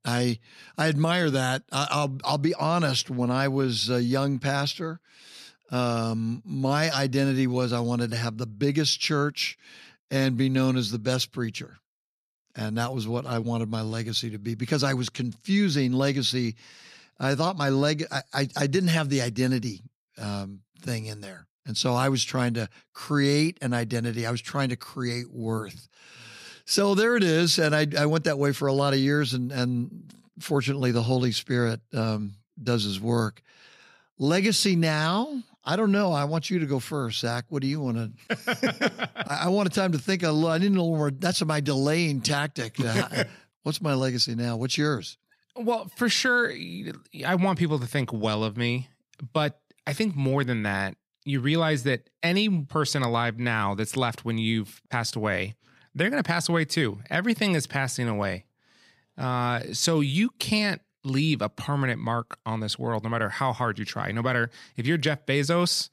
I I admire that. I'll I'll be honest. When I was a young pastor, um my identity was I wanted to have the biggest church and be known as the best preacher. And that was what I wanted my legacy to be because I was confusing legacy. I thought my leg, I, I, I didn't have the identity um, thing in there. And so I was trying to create an identity. I was trying to create worth. So there it is. And I, I went that way for a lot of years. And, and fortunately, the Holy Spirit um, does his work. Legacy now? I don't know. I want you to go first, Zach. What do you want to? I, I want a time to think of, I need a know more. That's my delaying tactic. Uh, what's my legacy now? What's yours? Well, for sure, I want people to think well of me. But I think more than that, you realize that any person alive now that's left when you've passed away, they're going to pass away too. Everything is passing away. Uh, so you can't leave a permanent mark on this world, no matter how hard you try. No matter if you're Jeff Bezos,